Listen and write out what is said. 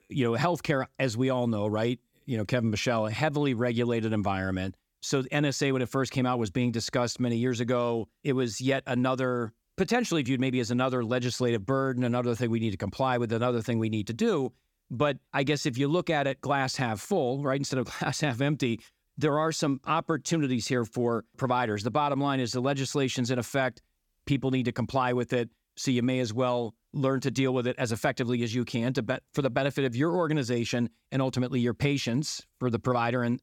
you know, healthcare, as we all know, right? You know, Kevin, Michelle, a heavily regulated environment. So the NSA, when it first came out, was being discussed many years ago. It was yet another, potentially viewed maybe as another legislative burden, another thing we need to comply with, another thing we need to do. But I guess if you look at it glass half full, right? instead of glass half empty, there are some opportunities here for providers. The bottom line is the legislations in effect. People need to comply with it, so you may as well learn to deal with it as effectively as you can to be- for the benefit of your organization and ultimately your patients, for the provider and,